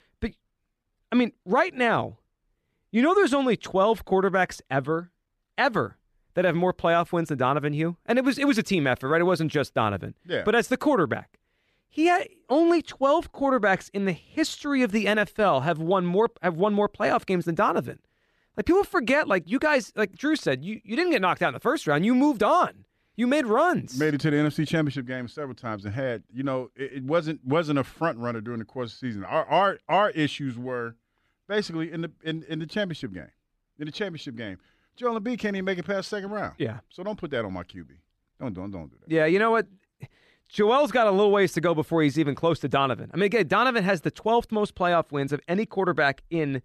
But I mean, right now, you know there's only twelve quarterbacks ever, ever, that have more playoff wins than Donovan Hugh. And it was, it was a team effort, right? It wasn't just Donovan. Yeah. But as the quarterback, he had only twelve quarterbacks in the history of the NFL have won more have won more playoff games than Donovan. Like people forget, like you guys, like Drew said, you, you didn't get knocked out in the first round. You moved on. You made runs. Made it to the NFC championship game several times and had, you know, it, it wasn't wasn't a front runner during the course of the season. Our our, our issues were basically in the in, in the championship game. In the championship game. Joel and B can't even make it past second round. Yeah. So don't put that on my QB. Don't don't don't do that. Yeah, you know what? Joel's got a little ways to go before he's even close to Donovan. I mean, again, Donovan has the twelfth most playoff wins of any quarterback in